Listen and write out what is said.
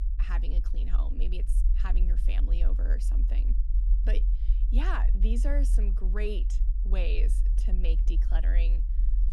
having a clean home. Maybe it's having your family over or something. But yeah, these are some great ways to make decluttering